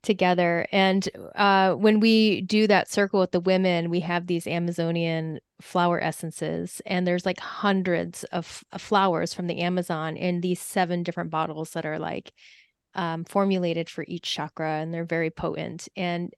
Together. And uh, when we do that circle with the women, we have these Amazonian flower essences, and there's like hundreds of flowers from the Amazon in these seven different bottles that are like um, formulated for each chakra, and they're very potent. And